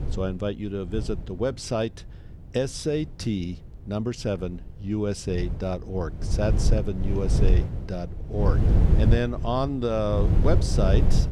So I invite you to visit the website sat7usa.org, sat7usa.org. And then on the website,